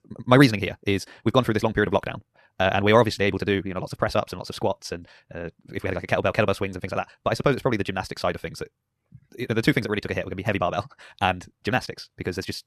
my reasoning here is we've gone through this long period of lockdown uh, and we are obviously able to do you know lots of press ups and lots of squats and uh, if we had like a kettlebell kettlebell swings and things like that but i suppose it's probably the gymnastics side of things that you know, the two things that really took a hit were going to be heavy barbell and gymnastics because there's just